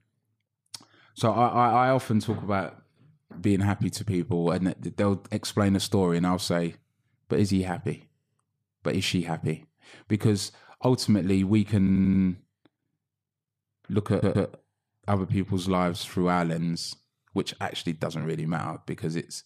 so I, I often talk about being happy to people and they'll explain a the story and i'll say but is he happy but is she happy because ultimately we can look at other people's lives through our lens which actually doesn't really matter because it's